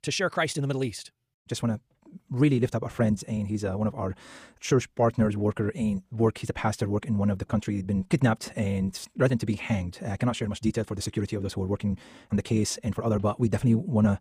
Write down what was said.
to share Christ in the Middle East. Just want to really lift up our friends, and he's uh, one of our church partners worker in work he's a pastor work in one of the country been kidnapped and threatened to be hanged i cannot share much detail for the security of those who are working on the case and for other but we definitely want to